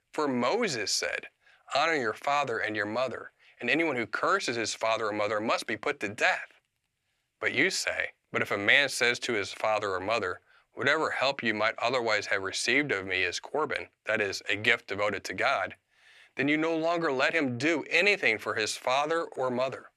For Moses said, Honor your father and your mother, and anyone who curses his father or mother must be put to death. But you say, But if a man says to his father or mother, Whatever help you might otherwise have received of me is corban, that is, a gift devoted to God, then you no longer let him do anything for his father or mother.